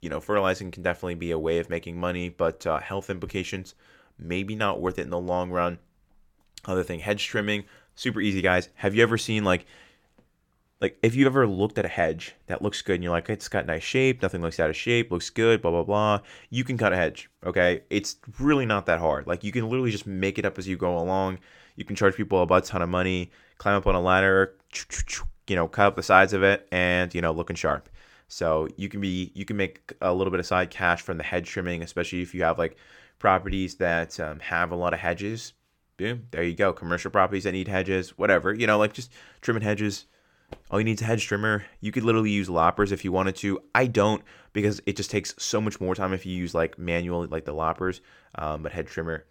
you know, fertilizing can definitely be a way of making money, but uh health implications maybe not worth it in the long run. Other thing, hedge trimming, super easy, guys. Have you ever seen like Like, if you ever looked at a hedge that looks good and you're like, it's got nice shape, nothing looks out of shape, looks good, blah, blah, blah, you can cut a hedge. Okay. It's really not that hard. Like, you can literally just make it up as you go along. You can charge people a butt ton of money, climb up on a ladder, you know, cut up the sides of it and, you know, looking sharp. So you can be, you can make a little bit of side cash from the hedge trimming, especially if you have like properties that um, have a lot of hedges. Boom. There you go. Commercial properties that need hedges, whatever, you know, like just trimming hedges. All you need is a head trimmer. You could literally use loppers if you wanted to. I don't because it just takes so much more time if you use like manual, like the loppers. Um, but head trimmer